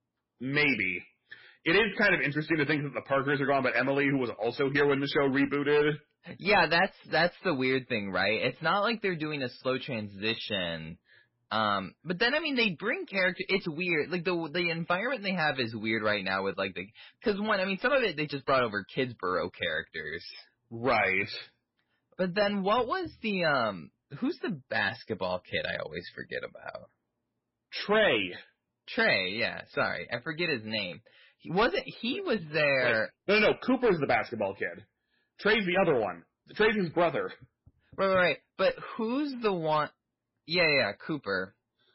Maybe it is kind of interesting to think that the Parkers are gone, but Emily, who was also here when the show rebooted, yeah, that's that's the weird thing, right? It's not like they're doing a slow transition. Um But then, I mean, they bring character. It's weird, like the the environment they have is weird right now with like the because one, I mean, some of it they just brought over kidsboro characters. Right, but then what was the um? Who's the basketball kid? I always forget about Trey. Trey, yeah, sorry, I forget his name. He wasn't. He was there. Right. No, no, no. Cooper's the basketball kid. Trey's the other one. Trey's his brother. Right, right, right. But who's the one? Yeah, yeah. yeah Cooper.